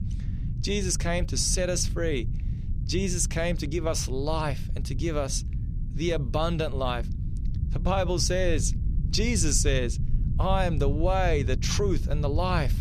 Jesus came to set us free. Jesus came to give us life and to give us the abundant life. The Bible says, Jesus says, I am the way, the truth, and the life.